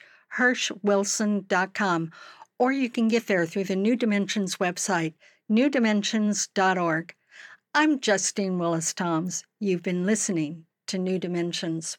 Hirschwilson.com, or you can get there through the New Dimensions website, newdimensions.org. I'm Justine Willis-Toms. You've been listening. To New Dimensions.